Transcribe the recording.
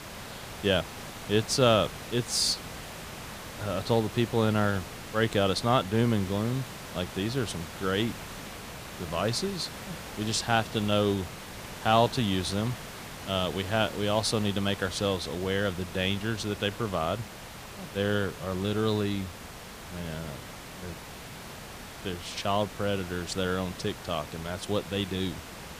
yeah, it's, uh, it's, uh, I told the people in our, Breakout. It's not doom and gloom. Like these are some great devices. Yeah. We just have to know how to use them. Uh, we ha- We also need to make ourselves aware of the dangers that they provide. Yeah. There are literally. I mean, uh, they're, There's child predators that are on TikTok, and that's what they do. Yeah.